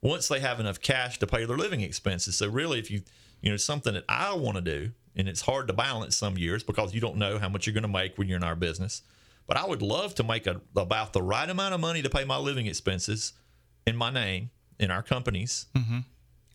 Once they have enough cash to pay their living expenses, so really, if you you know something that I want to do and it's hard to balance some years because you don't know how much you're going to make when you're in our business but i would love to make a, about the right amount of money to pay my living expenses in my name in our companies